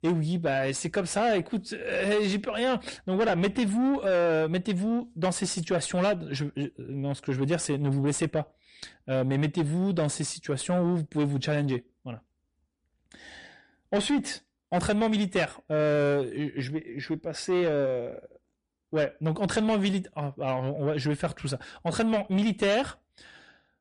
Et eh oui, bah, c'est comme ça. Écoute, euh, j'y peux rien. Donc voilà, mettez-vous, euh, mettez-vous dans ces situations-là. Je, je, non, ce que je veux dire, c'est ne vous blessez pas. Euh, mais mettez-vous dans ces situations où vous pouvez vous challenger. Voilà. Ensuite, entraînement militaire. Euh, je, vais, je vais passer. Euh... Ouais, donc entraînement militaire. Alors, on va, je vais faire tout ça. Entraînement militaire, euh,